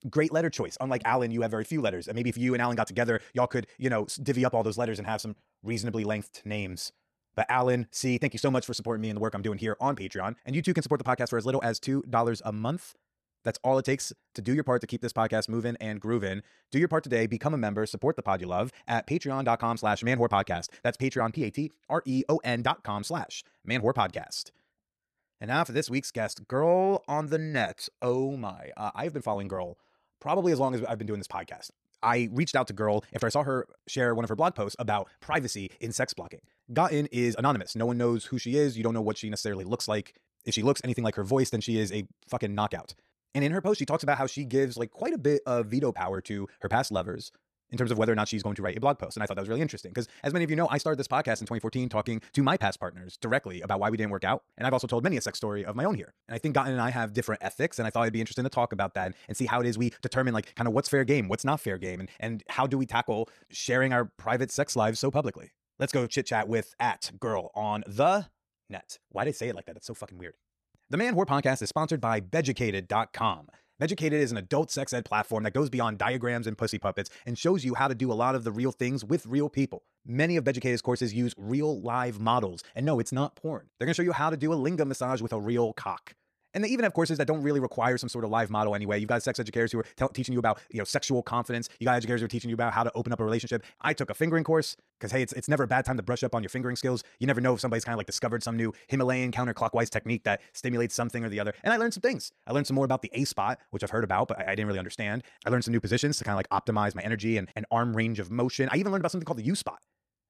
great letter choice unlike alan you have very few letters and maybe if you and alan got together y'all could you know divvy up all those letters and have some reasonably lengthed names but Alan, C, thank you so much for supporting me and the work I'm doing here on Patreon. And you too can support the podcast for as little as $2 a month. That's all it takes to do your part to keep this podcast moving and grooving. Do your part today. Become a member. Support the pod you love at patreon.com slash That's patreon, P-A-T-R-E-O-N dot com slash podcast. And now for this week's guest, Girl on the Net. Oh my! Uh, I have been following Girl probably as long as I've been doing this podcast. I reached out to Girl after I saw her share one of her blog posts about privacy in sex blocking. Gotten is anonymous. No one knows who she is. You don't know what she necessarily looks like. If she looks anything like her voice, then she is a fucking knockout. And in her post, she talks about how she gives like quite a bit of veto power to her past lovers in terms of whether or not she's going to write a blog post. And I thought that was really interesting because as many of you know, I started this podcast in 2014 talking to my past partners directly about why we didn't work out. And I've also told many a sex story of my own here. And I think Gotten and I have different ethics, and I thought it'd be interesting to talk about that and, and see how it is we determine like kind of what's fair game, what's not fair game, and, and how do we tackle sharing our private sex lives so publicly. Let's go chit-chat with at girl on the net. Why'd I say it like that? That's so fucking weird. The Man Whore Podcast is sponsored by Beducated.com. Beducated is an adult sex ed platform that goes beyond diagrams and pussy puppets and shows you how to do a lot of the real things with real people. Many of Beducated's courses use real live models and no, it's not porn. They're going to show you how to do a linga massage with a real cock. And they even have courses that don't really require some sort of live model anyway. You've got sex educators who are te- teaching you about, you know, sexual confidence. You got educators who are teaching you about how to open up a relationship. I took a fingering course cuz hey, it's it's never a bad time to brush up on your fingering skills. You never know if somebody's kind of like discovered some new Himalayan counterclockwise technique that stimulates something or the other. And I learned some things. I learned some more about the A spot, which I've heard about, but I, I didn't really understand. I learned some new positions to kind of like optimize my energy and, and arm range of motion. I even learned about something called the U spot.